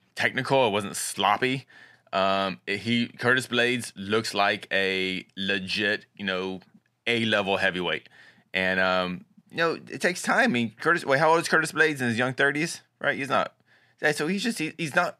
technical. It wasn't sloppy. Um, it, he Curtis Blades looks like a legit, you know, a level heavyweight, and um, you know it takes time. I mean, Curtis. Wait, how old is Curtis Blades? In his young thirties, right? He's not. So he's just he's not